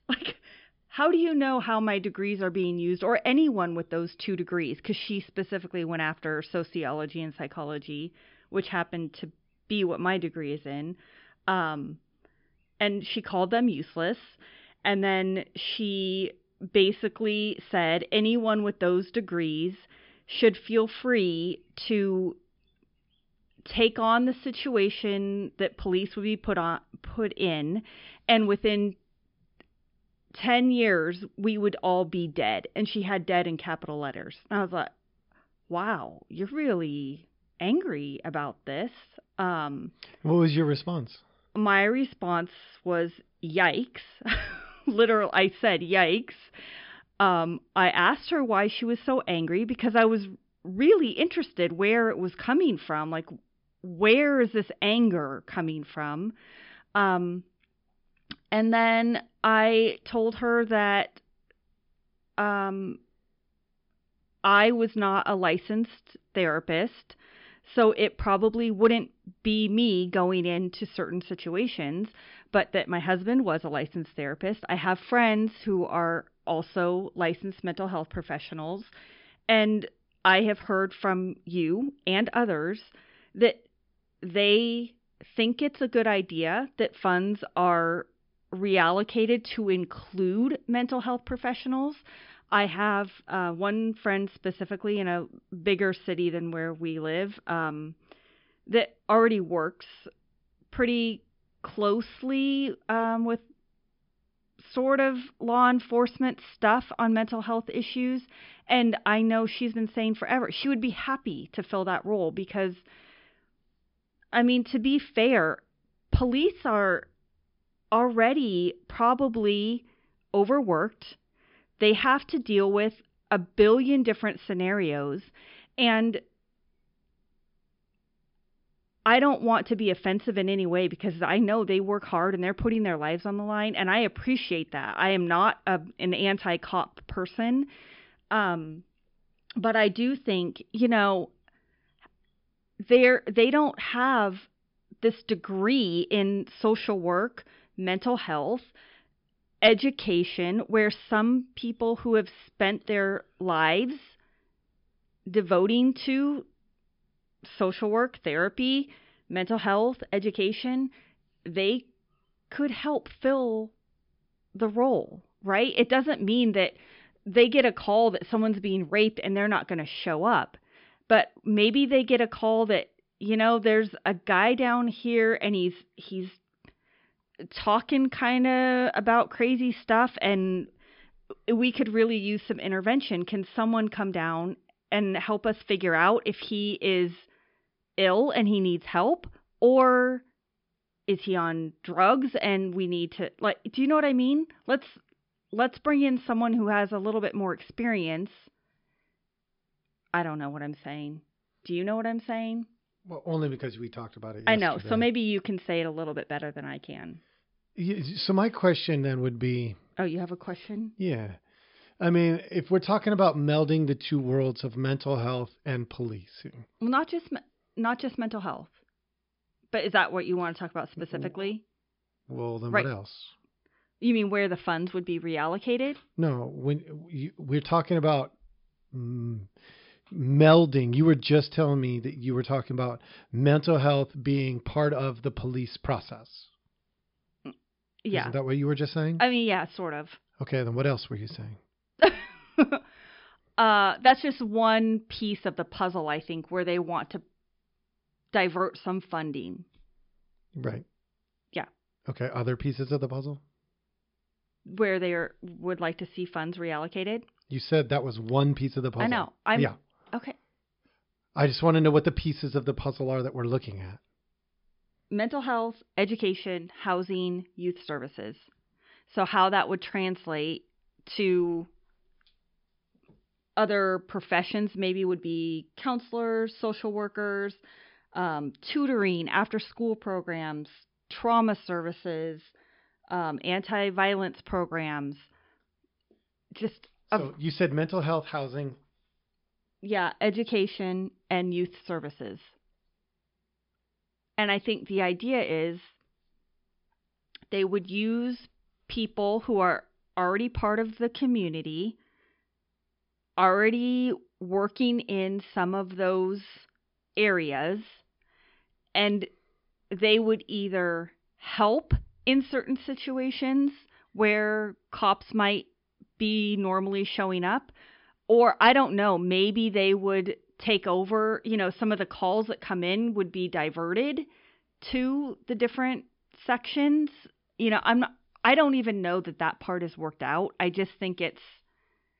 Like how do you know how my degrees are being used or anyone with those two degrees?" Cuz she specifically went after sociology and psychology, which happened to be what my degree is in um, and she called them useless and then she basically said anyone with those degrees should feel free to take on the situation that police would be put on put in and within ten years we would all be dead and she had dead in capital letters and i was like wow you're really angry about this um, what was your response my response was yikes literal i said yikes um, i asked her why she was so angry because i was really interested where it was coming from like where is this anger coming from um, and then i told her that um, i was not a licensed therapist so, it probably wouldn't be me going into certain situations, but that my husband was a licensed therapist. I have friends who are also licensed mental health professionals. And I have heard from you and others that they think it's a good idea that funds are reallocated to include mental health professionals. I have uh, one friend specifically in a bigger city than where we live um, that already works pretty closely um, with sort of law enforcement stuff on mental health issues. And I know she's been saying forever she would be happy to fill that role because, I mean, to be fair, police are already probably overworked. They have to deal with a billion different scenarios. And I don't want to be offensive in any way because I know they work hard and they're putting their lives on the line. And I appreciate that. I am not a, an anti cop person. Um, but I do think, you know, they don't have this degree in social work, mental health. Education where some people who have spent their lives devoting to social work, therapy, mental health, education, they could help fill the role, right? It doesn't mean that they get a call that someone's being raped and they're not going to show up, but maybe they get a call that, you know, there's a guy down here and he's, he's, talking kind of about crazy stuff and we could really use some intervention can someone come down and help us figure out if he is ill and he needs help or is he on drugs and we need to like do you know what i mean let's let's bring in someone who has a little bit more experience i don't know what i'm saying do you know what i'm saying well, only because we talked about it. Yesterday. I know, so maybe you can say it a little bit better than I can. Yeah, so my question then would be: Oh, you have a question? Yeah, I mean, if we're talking about melding the two worlds of mental health and policing, well, not just not just mental health, but is that what you want to talk about specifically? Well, then right. what else? You mean where the funds would be reallocated? No, when you, we're talking about. Um, Melding, you were just telling me that you were talking about mental health being part of the police process. Yeah. Is that what you were just saying? I mean, yeah, sort of. Okay, then what else were you saying? uh, that's just one piece of the puzzle, I think, where they want to divert some funding. Right. Yeah. Okay, other pieces of the puzzle? Where they are, would like to see funds reallocated? You said that was one piece of the puzzle. I know. I'm- yeah. Okay, I just want to know what the pieces of the puzzle are that we're looking at: mental health, education, housing, youth services. So, how that would translate to other professions? Maybe would be counselors, social workers, um, tutoring, after-school programs, trauma services, um, anti-violence programs. Just a- so you said mental health, housing. Yeah, education and youth services. And I think the idea is they would use people who are already part of the community, already working in some of those areas, and they would either help in certain situations where cops might be normally showing up or I don't know maybe they would take over you know some of the calls that come in would be diverted to the different sections you know I'm not, I don't even know that that part is worked out I just think it's